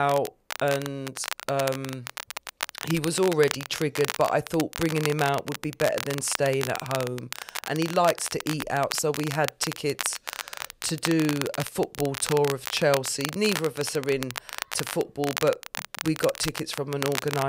and um he was already triggered but i thought bringing him out would be better than staying at home and he likes to eat out so we had tickets to do a football tour of chelsea neither of us are in to football but we got tickets from an